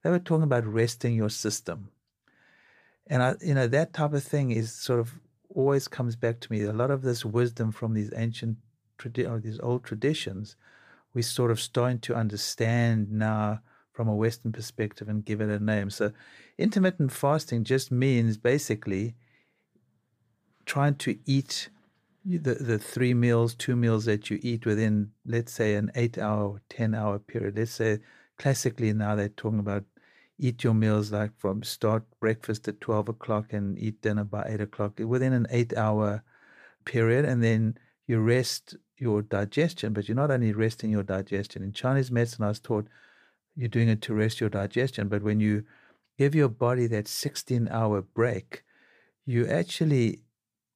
They were talking about resting your system. And I, you know, that type of thing is sort of always comes back to me. A lot of this wisdom from these ancient tradi- or these old traditions, we sort of starting to understand now from a Western perspective and give it a name. So, intermittent fasting just means basically trying to eat the the three meals two meals that you eat within let's say an 8 hour 10 hour period let's say classically now they're talking about eat your meals like from start breakfast at 12 o'clock and eat dinner by 8 o'clock within an 8 hour period and then you rest your digestion but you're not only resting your digestion in chinese medicine i was taught you're doing it to rest your digestion but when you give your body that 16 hour break you actually